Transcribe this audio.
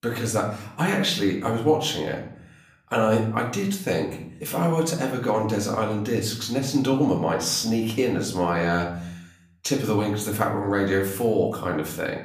Because that, I actually, I was watching it, and I, I did think if I were to ever go on Desert Island Discs, and Dorma might sneak in as my uh, tip of the wink to the fact we Radio 4 kind of thing.